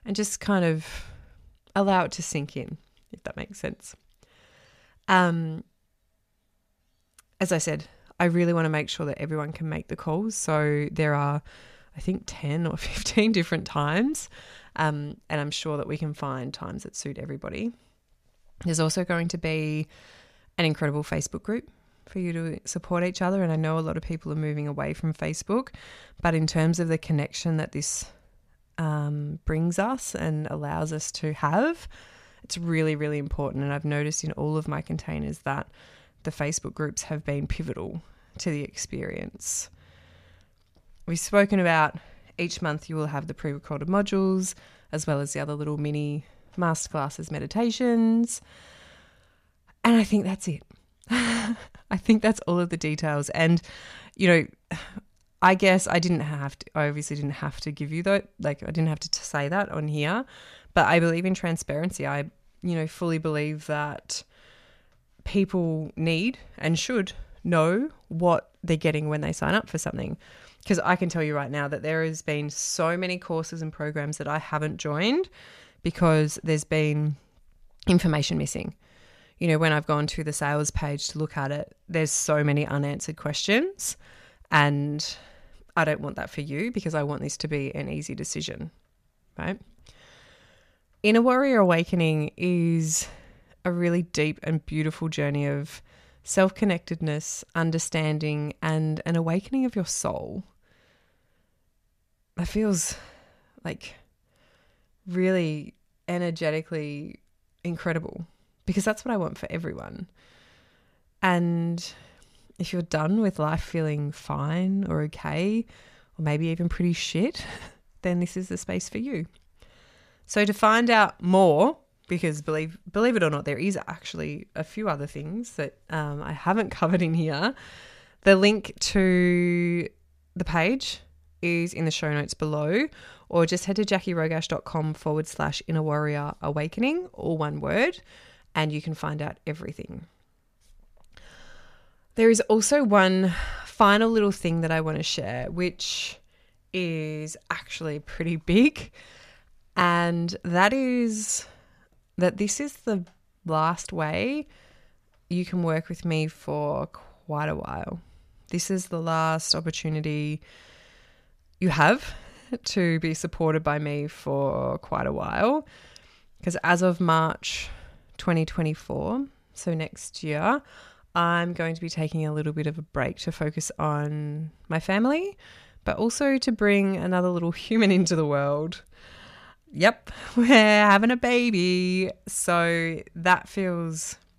and just kind of allow it to sink in if that makes sense um as i said i really want to make sure that everyone can make the calls so there are i think 10 or 15 different times um, and I'm sure that we can find times that suit everybody. There's also going to be an incredible Facebook group for you to support each other. And I know a lot of people are moving away from Facebook, but in terms of the connection that this um, brings us and allows us to have, it's really, really important. And I've noticed in all of my containers that the Facebook groups have been pivotal to the experience. We've spoken about. Each month, you will have the pre-recorded modules, as well as the other little mini masterclasses, meditations, and I think that's it. I think that's all of the details. And you know, I guess I didn't have to. I obviously didn't have to give you though. Like I didn't have to t- say that on here. But I believe in transparency. I, you know, fully believe that people need and should know what they're getting when they sign up for something. Because I can tell you right now that there has been so many courses and programs that I haven't joined because there's been information missing. You know, when I've gone to the sales page to look at it, there's so many unanswered questions, and I don't want that for you because I want this to be an easy decision, right? Inner Warrior Awakening is a really deep and beautiful journey of self-connectedness, understanding, and an awakening of your soul. That feels like really energetically incredible because that's what I want for everyone. And if you're done with life feeling fine or okay, or maybe even pretty shit, then this is the space for you. So to find out more, because believe believe it or not, there is actually a few other things that um, I haven't covered in here. The link to the page. Is in the show notes below, or just head to jackierogash.com forward slash inner warrior awakening, all one word, and you can find out everything. There is also one final little thing that I want to share, which is actually pretty big, and that is that this is the last way you can work with me for quite a while. This is the last opportunity. You have to be supported by me for quite a while because as of March 2024, so next year, I'm going to be taking a little bit of a break to focus on my family, but also to bring another little human into the world. Yep, we're having a baby. So that feels,